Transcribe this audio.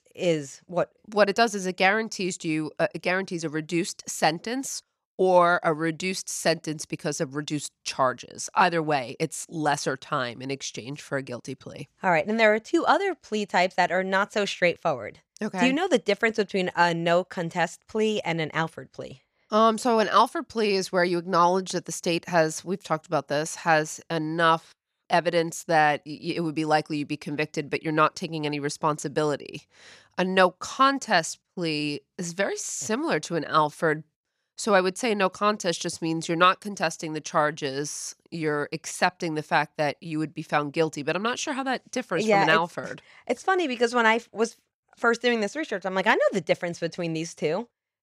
is what. What it does is it guarantees to you. Uh, it guarantees a reduced sentence or a reduced sentence because of reduced charges. Either way, it's lesser time in exchange for a guilty plea. All right, and there are two other plea types that are not so straightforward. Okay, do you know the difference between a no contest plea and an Alford plea? Um, so an Alford plea is where you acknowledge that the state has. We've talked about this. Has enough evidence that it would be likely you'd be convicted, but you're not taking any responsibility. a no contest plea is very similar to an alford. so i would say no contest just means you're not contesting the charges. you're accepting the fact that you would be found guilty, but i'm not sure how that differs yeah, from an it's, alford. it's funny because when i was first doing this research, i'm like, i know the difference between these two.